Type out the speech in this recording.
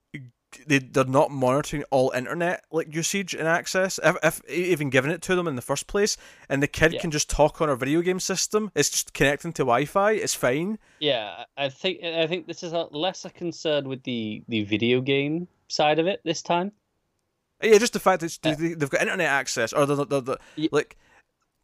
they, they, are not monitoring all internet like usage and access. If, if, even giving it to them in the first place, and the kid yeah. can just talk on a video game system. It's just connecting to Wi-Fi. It's fine. Yeah, I think I think this is a lesser concern with the the video game side of it this time. Yeah, just the fact that they've got internet access or the, the, the, the yeah. like